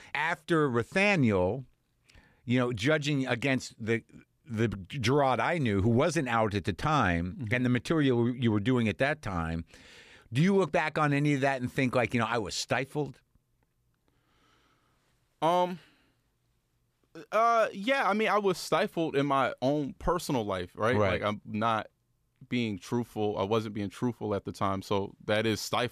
after Nathaniel, you know, judging against the the Gerard I knew who wasn't out at the time mm-hmm. and the material you were doing at that time. Do you look back on any of that and think like, you know, I was stifled? Um uh yeah, I mean I was stifled in my own personal life, right? right? Like I'm not being truthful. I wasn't being truthful at the time, so that is